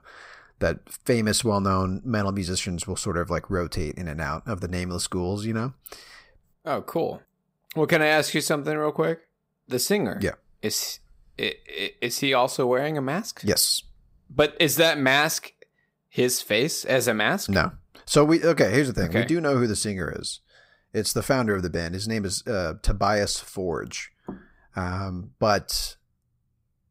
that famous, well-known metal musicians will sort of like rotate in and out of the nameless schools, you know. Oh, cool. Well, can I ask you something real quick? The singer, yeah is is, is he also wearing a mask? Yes. But is that mask his face as a mask? No. So we okay. Here's the thing: okay. we do know who the singer is it's the founder of the band his name is uh, tobias forge um, but